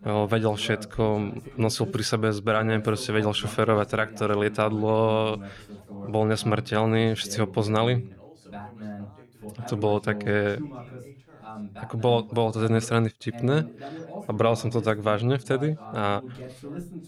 vedel všetko, nosil pri sebe zbranie, vedel šoférovať traktore, lietadlo, bol nesmrtelný, všetci ho poznali. A to bolo také, ako bolo, bolo to z jednej strany vtipné a bral som to tak vážne vtedy. A